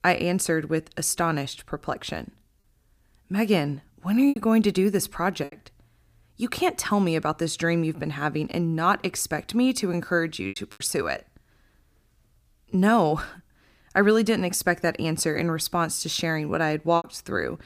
I answered with astonished perplexion. Megan, when are you going to do this project? You can't tell me about this dream you've been having and not expect me to encourage you to pursue it. No, I really didn't expect that answer in response to sharing what I had walked through